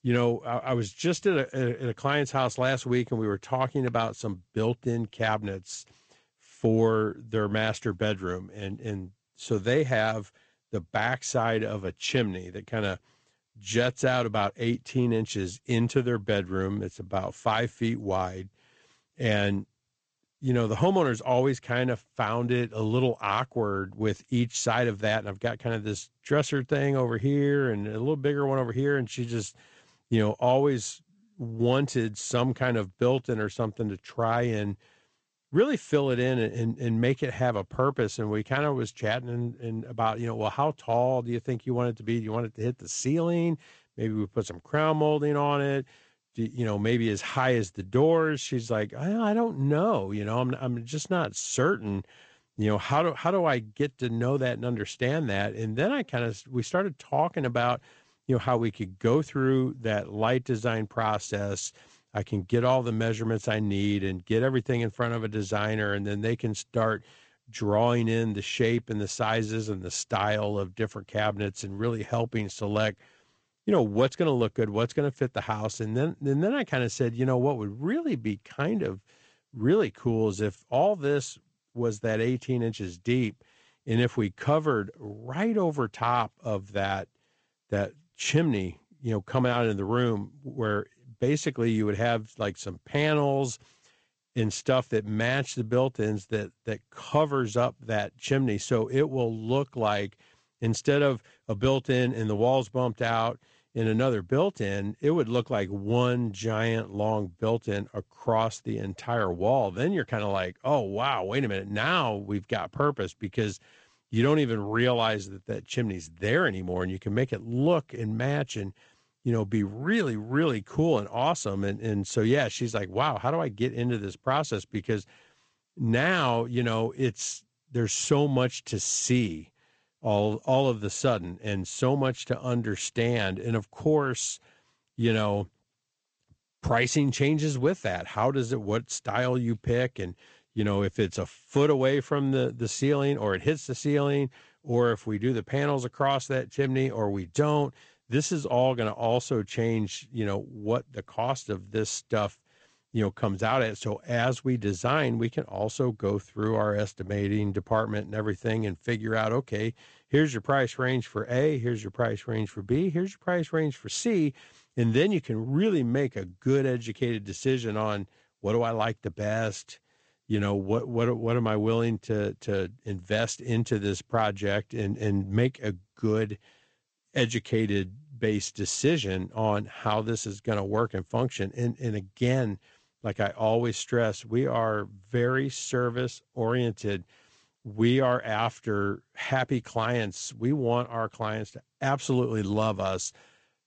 you know, I, I was just at a at a client's house last week and we were talking about some built-in cabinets for their master bedroom. And and so they have the backside of a chimney that kind of Jets out about 18 inches into their bedroom. It's about five feet wide. And, you know, the homeowners always kind of found it a little awkward with each side of that. And I've got kind of this dresser thing over here and a little bigger one over here. And she just, you know, always wanted some kind of built in or something to try and really fill it in and, and make it have a purpose and we kind of was chatting in, in about you know well how tall do you think you want it to be do you want it to hit the ceiling maybe we put some crown molding on it do, you know maybe as high as the doors she's like i don't know you know i'm, I'm just not certain you know how do, how do i get to know that and understand that and then i kind of we started talking about you know how we could go through that light design process I can get all the measurements I need and get everything in front of a designer, and then they can start drawing in the shape and the sizes and the style of different cabinets, and really helping select, you know, what's going to look good, what's going to fit the house. And then, and then I kind of said, you know, what would really be kind of really cool is if all this was that eighteen inches deep, and if we covered right over top of that that chimney, you know, coming out in the room where basically you would have like some panels and stuff that match the built-ins that that covers up that chimney so it will look like instead of a built-in and the walls bumped out in another built- in it would look like one giant long built-in across the entire wall then you're kind of like oh wow wait a minute now we've got purpose because you don't even realize that that chimney's there anymore and you can make it look and match and you know be really really cool and awesome and and so yeah she's like wow how do i get into this process because now you know it's there's so much to see all all of the sudden and so much to understand and of course you know pricing changes with that how does it what style you pick and you know if it's a foot away from the the ceiling or it hits the ceiling or if we do the panels across that chimney or we don't this is all going to also change you know what the cost of this stuff you know comes out at so as we design we can also go through our estimating department and everything and figure out okay here's your price range for a here's your price range for b here's your price range for c and then you can really make a good educated decision on what do i like the best you know what what, what am i willing to to invest into this project and and make a good educated based decision on how this is going to work and function and, and again like i always stress we are very service oriented we are after happy clients we want our clients to absolutely love us